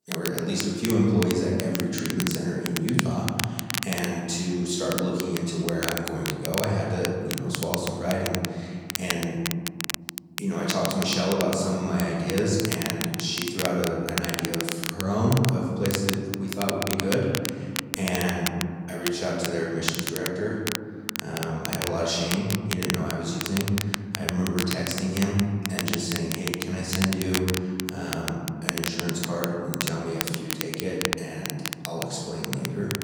or at least a few employees at every treatment center in utah and to start looking into where i'm going to go i had to you know swallow some pride and and you know i talked to michelle about some of my ideas and she threw out a, an idea of her own of a place that we thought would be good and i reached out to their admissions director um, i had a lot of shame he didn't know i was using i remember texting him and just saying hey can i send you um, an insurance card and you tell me if you take it and i'll explain later